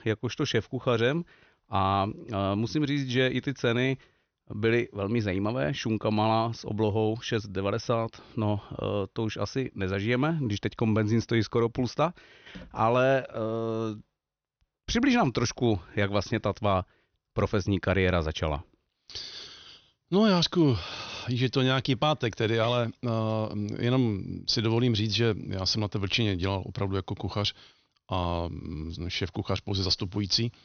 jakožto šéf kuchařem, a uh, musím říct, že i ty ceny. Byly velmi zajímavé, šunka malá s oblohou 6,90, no to už asi nezažijeme, když teď benzín stojí skoro půlsta, ale eh, přibliž nám trošku, jak vlastně ta tvá profesní kariéra začala. No Jářku, je to nějaký pátek tedy, ale uh, jenom si dovolím říct, že já jsem na té vlčině dělal opravdu jako kuchař, a šéf kuchař pouze zastupující